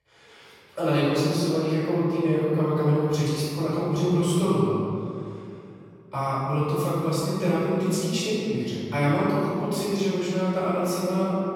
a najednou jsem si o nich jako o týmy jako kavakami mohl přečíst jako na tom obřím prostoru, jo. A bylo to fakt vlastně terapeutický čtení, bych řekl. A já mám trochu pocit, že možná ta Anacima